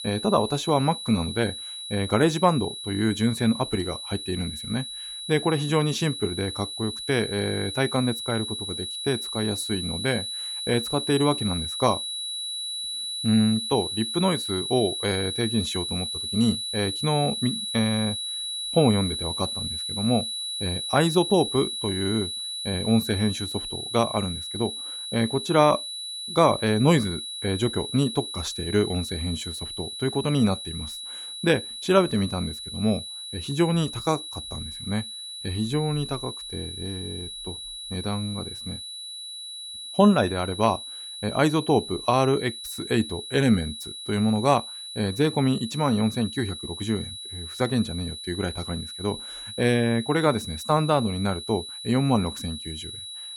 えー、ただ私は Mac なので、えー、ガレージバンドという純正のアプリが入っているんですよね。で、これ非常にシンプルでかっこよくて、えー、体感で使えることができて使いやすいので、えー、使っているわけなんですがうんとリップノイズを低減、えー、しようと思ったときに、えー、昨日、えー、本を読んでて分かったんですけども、えー、アイゾトープという、えー、音声編集ソフトがあるんですけど、えー、こちらが、えー、ノイズ除去に特化している音声編集ソフトということになっています。で、調べてみたんですけども、えー、非常に高かったんですよね。えー、非常に高くて、えー、と、値段がですね、本来であれば、アイゾトープ RX8 エレメンツというものが税込み14,960円。ふざけんじゃねえよっていうぐらい高いんですけど、これがですね、スタンダードになると46,090円。